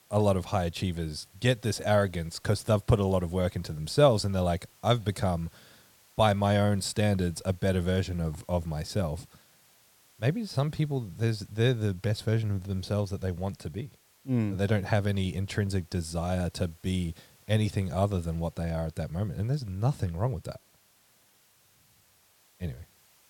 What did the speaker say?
a lot of high achievers get this arrogance because they've put a lot of work into themselves and they're like, I've become, by my own standards, a better version of, of myself. Maybe some people, there's, they're the best version of themselves that they want to be. Mm. They don't have any intrinsic desire to be anything other than what they are at that moment. And there's nothing wrong with that. Anyway.